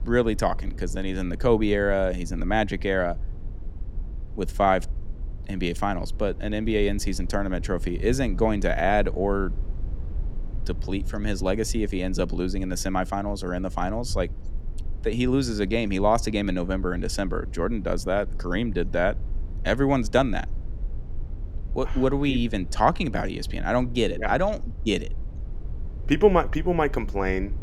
really talking because then he's in the Kobe era, he's in the Magic era with five NBA finals. But an NBA in season tournament trophy isn't going to add or deplete from his legacy if he ends up losing in the semifinals or in the finals. Like he loses a game. He lost a game in November and December. Jordan does that. Kareem did that. Everyone's done that. What what are we even talking about, ESPN? I don't get it. I don't get it. People might people might complain